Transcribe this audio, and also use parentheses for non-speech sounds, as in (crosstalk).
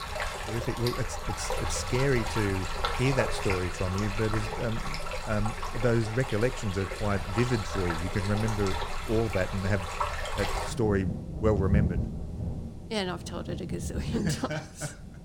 terrific. Well, it's it's it's scary to hear that story from you, but um, um, those recollections are quite vivid for you. You can remember all of that and have that story well remembered. Yeah, and I've told it a gazillion times. (laughs) right.